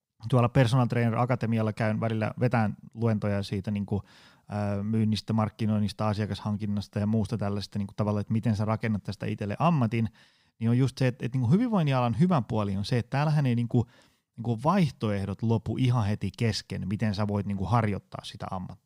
Tuolla Personal Trainer akatemialla käyn välillä vetään luentoja siitä, niin kuin myynnistä, markkinoinnista, asiakashankinnasta ja muusta tällaista niin tavalla, että miten sä rakennat tästä itselle ammatin, niin on just se, että hyvinvoinnin alan hyvän puoli on se, että täällähän ei niin kuin, niin kuin vaihtoehdot lopu ihan heti kesken, miten sä voit niin harjoittaa sitä